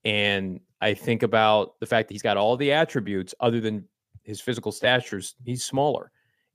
and I think about the fact that he's got all the attributes, other than his physical stature. He's smaller,